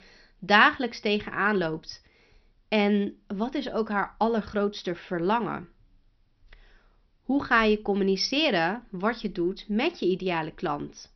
dagelijks tegenaan loopt? En wat is ook haar allergrootste verlangen? Hoe ga je communiceren wat je doet met je ideale klant?